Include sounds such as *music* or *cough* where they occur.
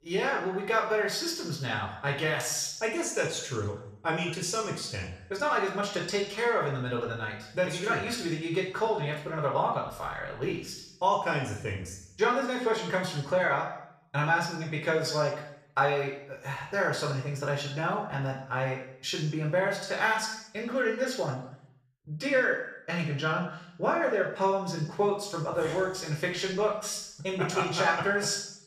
Yeah, well, we've got better systems now, I guess. I guess that's true. I mean, to some extent. There's not like as much to take care of in the middle of the night. That's like, It true. used to be that you get cold and you have to put another log on the fire, at least. All kinds of things. John, this next question comes from Clara. And I'm asking it because like I uh, there are so many things that I should know and that I shouldn't be embarrassed to ask, including this one. Dear Hank and John, why are there poems and quotes from other works and *laughs* fiction books in between chapters